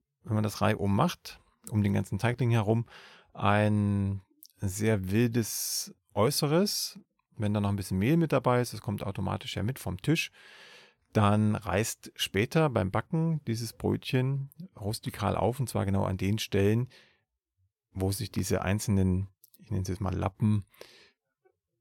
wenn man das Reih um macht um den ganzen Teigling herum, ein sehr wildes Äußeres. Wenn da noch ein bisschen Mehl mit dabei ist, das kommt automatisch ja mit vom Tisch, dann reißt später beim Backen dieses Brötchen rustikal auf und zwar genau an den Stellen, wo sich diese einzelnen, ich nenne es mal Lappen